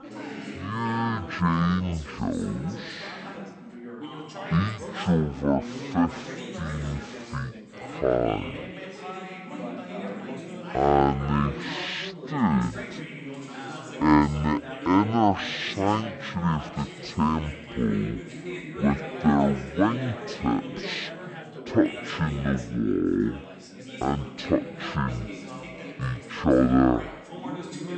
huge angels, each over 15 feet high, and they stood in the inner sanctuary of the temple with their wingtips touching the wall and touching each other.